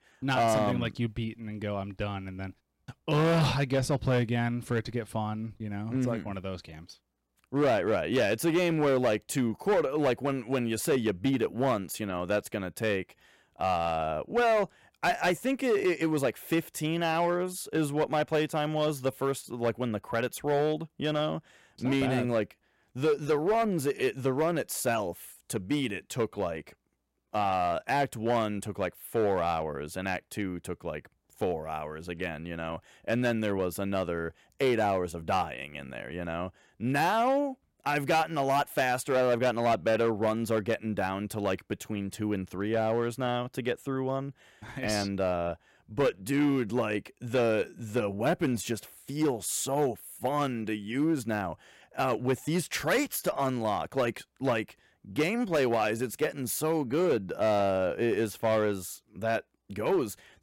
not um, something like you beat and then go i'm done and then oh I guess I'll play again for it to get fun you know it's mm-hmm. like one of those games right right yeah it's a game where like two quarter like when when you say you beat it once you know that's gonna take uh well i I think it it was like 15 hours is what my playtime was the first like when the credits rolled you know meaning bad. like the the runs it, the run itself to beat it took like uh act one took like four hours and act two took like four hours again you know and then there was another eight hours of dying in there you know now i've gotten a lot faster i've gotten a lot better runs are getting down to like between two and three hours now to get through one nice. and uh but dude like the the weapons just feel so fun to use now uh with these traits to unlock like like gameplay wise it's getting so good uh as far as that goes